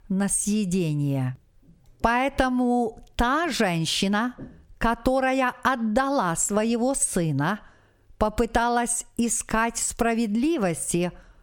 на съедение. Поэтому та женщина, которая отдала своего сына, попыталась искать справедливости,